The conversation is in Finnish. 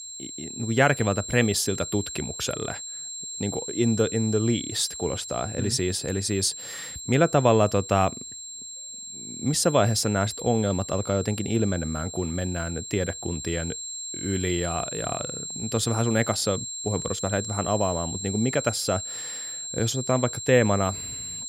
niinku järkevältä premissiltä tutkimukselle. Niin in, the, in the least kuulostaa. Mm. Eli, siis, eli siis millä tavalla, tota, missä vaiheessa nämä sit ongelmat alkaa jotenkin ilmenemään, kun mennään tiedekuntien yli ja, ja tuossa vähän sun ekassa puheenvuorossa vähän vähän avaamaan, mutta niin mikä tässä, jos otetaan vaikka teemana,